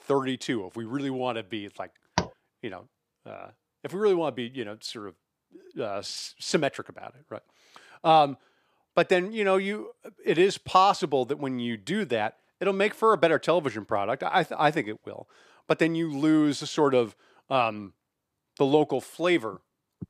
32 if we really want to be like, you know, uh, if we really want to be, you know, sort of uh, s- symmetric about it, right? Um, but then you know you. It is possible that when you do that, it'll make for a better television product. I, th- I think it will. But then you lose a sort of um, the local flavor